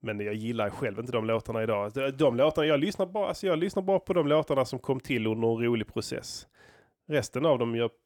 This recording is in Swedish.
Men jag gillar själv inte de låtarna idag. De låtarna, jag, lyssnar bara, alltså jag lyssnar bara på de låtarna som kom till under en rolig process. Resten av dem, jag